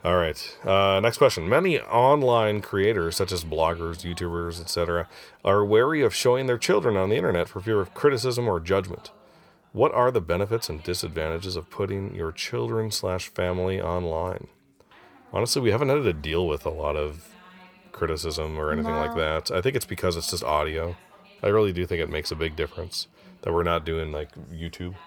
all right, uh, next question, many online creators, such as bloggers, youtubers, etc, are wary of showing their children on the internet for fear of criticism or judgment. What are the benefits and disadvantages of putting your children slash family online? Honestly, we haven't had to deal with a lot of criticism or anything no. like that. I think it's because it's just audio. I really do think it makes a big difference that we're not doing like YouTube.